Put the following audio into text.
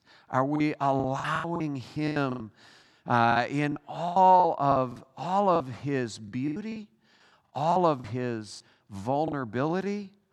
are we allowing him uh, in all of all of his beauty all of his vulnerability